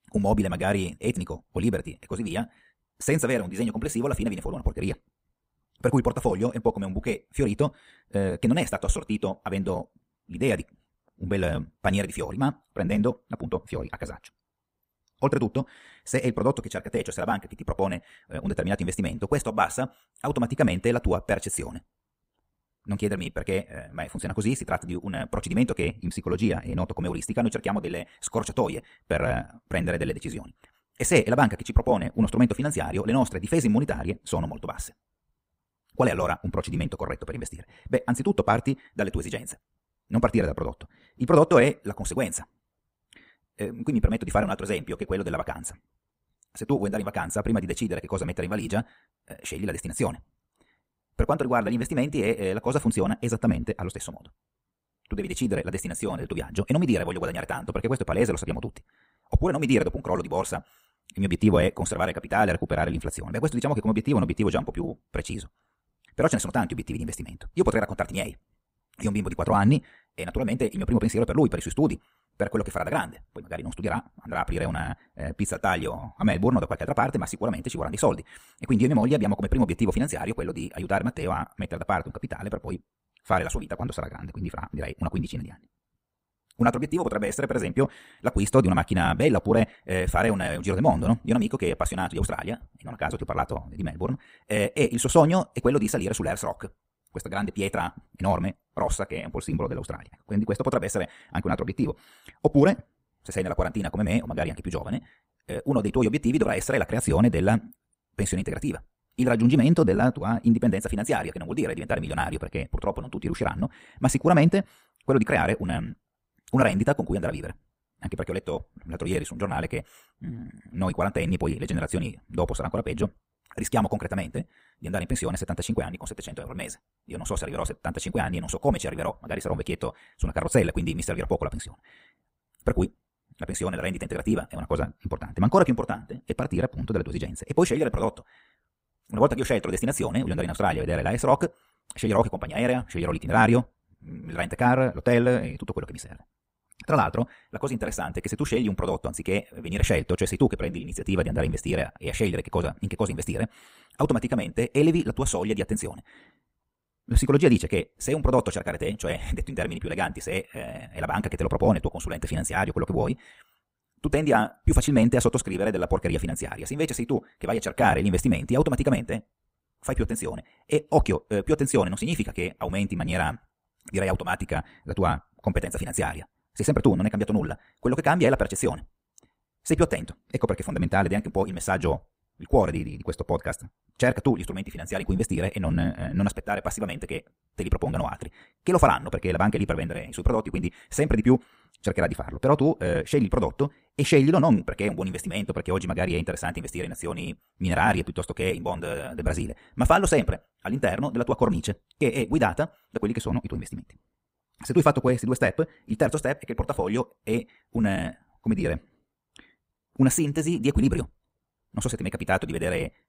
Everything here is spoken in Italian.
un mobile magari etnico o Liberty e così via, senza avere un disegno complessivo, alla fine viene fuori una porcheria. Per cui il portafoglio è un po' come un bouquet fiorito eh, che non è stato assortito avendo l'idea di un bel paniere di fiori, ma prendendo appunto fiori a casaccio. Oltretutto, se è il prodotto che cerca te, cioè se è la banca che ti propone eh, un determinato investimento, questo abbassa automaticamente la tua percezione. Non chiedermi perché, eh, ma funziona così: si tratta di un procedimento che in psicologia è noto come euristica, noi cerchiamo delle scorciatoie per eh, prendere delle decisioni. E se è la banca che ci propone uno strumento finanziario, le nostre difese immunitarie sono molto basse. Qual è allora un procedimento corretto per investire? Beh, anzitutto parti dalle tue esigenze. Non partire dal prodotto. Il prodotto è la conseguenza. Eh, qui mi permetto di fare un altro esempio, che è quello della vacanza. Se tu vuoi andare in vacanza, prima di decidere che cosa mettere in valigia, scegli la destinazione. Per quanto riguarda gli investimenti, è, eh, la cosa funziona esattamente allo stesso modo. Tu devi decidere la destinazione del tuo viaggio e non mi dire voglio guadagnare tanto, perché questo è palese, lo sappiamo tutti. Oppure non mi dire dopo un crollo di borsa che il mio obiettivo è conservare il capitale, recuperare l'inflazione. Beh, questo diciamo che come obiettivo è un obiettivo già un po' più preciso. Però ce ne sono tanti obiettivi di investimento. Io potrei raccontarti i miei. Io ho un bimbo di 4 anni e naturalmente il mio primo pensiero è per lui, per i suoi studi, per quello che farà da grande. Poi magari non studierà, andrà a aprire una eh, pizza al taglio a Melbourne o da qualche altra parte, ma sicuramente ci vorranno dei soldi. E quindi io e mia moglie abbiamo come primo obiettivo finanziario quello di aiutare Matteo a mettere da parte un capitale per poi... Fare la sua vita quando sarà grande, quindi fra direi una quindicina di anni. Un altro obiettivo potrebbe essere, per esempio, l'acquisto di una macchina bella oppure eh, fare un, un giro del mondo. Io no? un amico che è appassionato di Australia, e non a caso ti ho parlato di Melbourne, eh, e il suo sogno è quello di salire sull'Hers Rock, questa grande pietra enorme rossa che è un po' il simbolo dell'Australia. Quindi, questo potrebbe essere anche un altro obiettivo. Oppure, se sei nella quarantina come me, o magari anche più giovane, uno dei tuoi obiettivi dovrà essere la creazione della pensione integrativa, il raggiungimento della tua indipendenza finanziaria, che non vuol dire diventare milionario, perché purtroppo non tutti riusciranno, ma sicuramente quello di creare una, una rendita con cui andare a vivere. Anche perché ho letto l'altro ieri su un giornale che noi quarantenni e poi le generazioni dopo sarà ancora peggio, rischiamo concretamente di andare in pensione a 75 anni con 700 euro al mese. Io non so se arriverò a 75 anni e non so come ci arriverò, magari sarò un vecchietto su una carrozzella e quindi mi servirà poco la pensione. Per cui la pensione, la rendita integrativa è una cosa importante, ma ancora più importante è partire appunto dalle tue esigenze e poi scegliere il prodotto. Una volta che ho scelto la destinazione, voglio andare in Australia a vedere la S-Rock, sceglierò che compagnia aerea, sceglierò l'itinerario, il rent car, l'hotel e tutto quello che mi serve. Tra l'altro, la cosa interessante è che se tu scegli un prodotto anziché venire scelto, cioè sei tu che prendi l'iniziativa di andare a investire e a scegliere che cosa, in che cosa investire, automaticamente elevi la tua soglia di attenzione. La psicologia dice che. Se un prodotto a cercare te, cioè detto in termini più eleganti, se eh, è la banca che te lo propone, il tuo consulente finanziario, quello che vuoi, tu tendi a, più facilmente a sottoscrivere della porcheria finanziaria. Se invece sei tu che vai a cercare gli investimenti, automaticamente fai più attenzione. E occhio, eh, più attenzione non significa che aumenti in maniera, direi automatica, la tua competenza finanziaria. Sei sempre tu, non è cambiato nulla. Quello che cambia è la percezione. Sei più attento. Ecco perché è fondamentale ed è anche un po' il messaggio, il cuore di, di, di questo podcast. Cerca tu gli strumenti finanziari in cui investire e non, eh, non aspettare passivamente che te li propongano altri. Che lo faranno perché la banca è lì per vendere i suoi prodotti, quindi sempre di più cercherà di farlo. Però tu eh, scegli il prodotto. E sceglilo non perché è un buon investimento, perché oggi magari è interessante investire in azioni minerarie piuttosto che in bond del Brasile, ma fallo sempre all'interno della tua cornice, che è guidata da quelli che sono i tuoi investimenti. Se tu hai fatto questi due step, il terzo step è che il portafoglio è una, come dire, una sintesi di equilibrio. Non so se ti è mai capitato di vedere eh,